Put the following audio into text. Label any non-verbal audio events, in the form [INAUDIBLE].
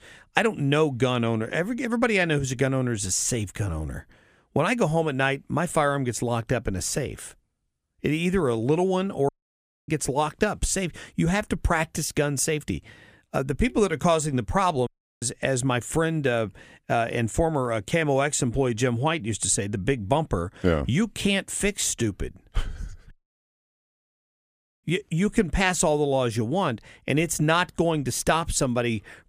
I don't know gun owner. Every, everybody I know who's a gun owner is a safe gun owner. When I go home at night, my firearm gets locked up in a safe. Either a little one or gets locked up. Safe. You have to practice gun safety. Uh, the people that are causing the problems, as as my friend uh, uh, and former uh, Camo X employee Jim White used to say, the big bumper, yeah. you can't fix stupid. [LAUGHS] you can pass all the laws you want, and it's not going to stop somebody